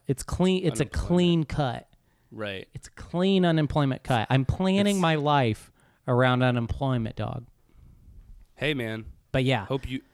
it's clean, it's a clean cut. Right, it's clean unemployment cut. I'm planning it's, my life around unemployment, dog. Hey man, but yeah, hope you